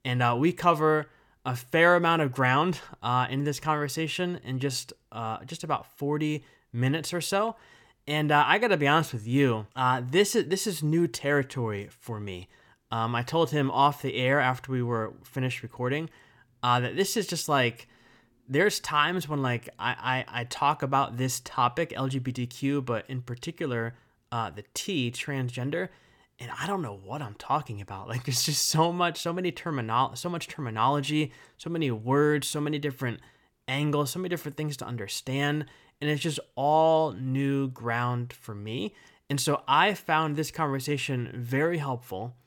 and uh, we cover. A fair amount of ground uh, in this conversation in just uh, just about forty minutes or so, and uh, I got to be honest with you, uh, this is this is new territory for me. Um, I told him off the air after we were finished recording uh, that this is just like there's times when like I, I, I talk about this topic LGBTQ, but in particular uh, the T transgender. And I don't know what I'm talking about. like there's just so much so many terminolo- so much terminology, so many words, so many different angles, so many different things to understand. and it's just all new ground for me. And so I found this conversation very helpful,